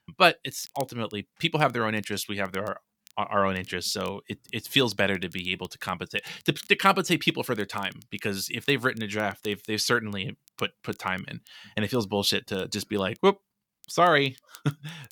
But it's ultimately people have their own interests. We have their our own interests. So it, it feels better to be able to compensate to, to compensate people for their time because if they've written a draft, they've they've certainly put put time in, and it feels bullshit to just be like, whoop, sorry,